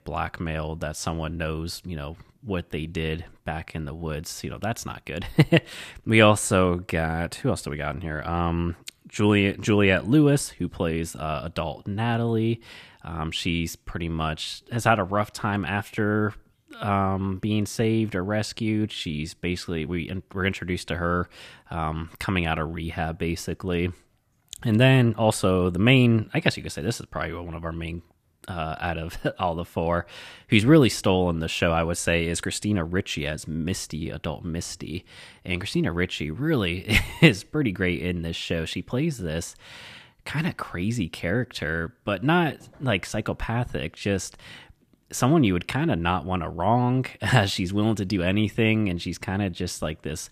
blackmailed that someone knows, you know what they did back in the woods. You know that's not good. we also got who else do we got in here? Um, Juliet Juliet Lewis, who plays uh, adult Natalie. Um, she's pretty much has had a rough time after um, being saved or rescued. She's basically we we introduced to her um, coming out of rehab basically, and then also the main. I guess you could say this is probably one of our main. Uh, out of all the four who's really stolen the show i would say is christina ritchie as misty adult misty and christina ritchie really is pretty great in this show she plays this kind of crazy character but not like psychopathic just someone you would kind of not want to wrong she's willing to do anything and she's kind of just like this